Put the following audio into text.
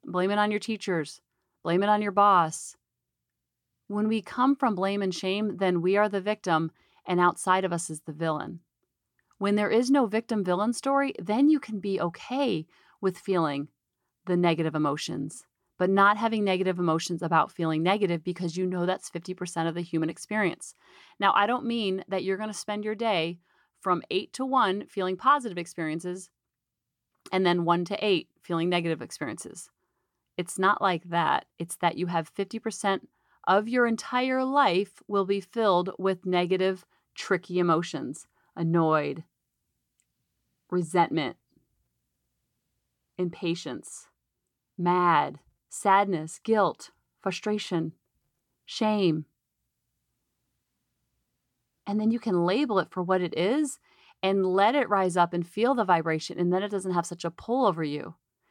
blame it on your teachers, blame it on your boss. When we come from blame and shame, then we are the victim, and outside of us is the villain. When there is no victim villain story, then you can be okay with feeling the negative emotions, but not having negative emotions about feeling negative because you know that's 50% of the human experience. Now, I don't mean that you're going to spend your day from eight to one feeling positive experiences, and then one to eight feeling negative experiences. It's not like that. It's that you have 50%. Of your entire life will be filled with negative, tricky emotions, annoyed, resentment, impatience, mad, sadness, guilt, frustration, shame. And then you can label it for what it is and let it rise up and feel the vibration, and then it doesn't have such a pull over you.